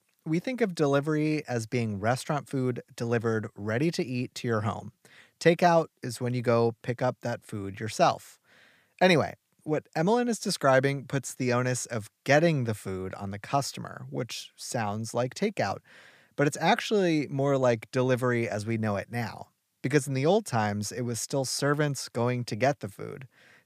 we think of delivery as being restaurant food delivered ready to eat to your home. Takeout is when you go pick up that food yourself. Anyway, what Emmeline is describing puts the onus of getting the food on the customer, which sounds like takeout, but it's actually more like delivery as we know it now. Because in the old times, it was still servants going to get the food,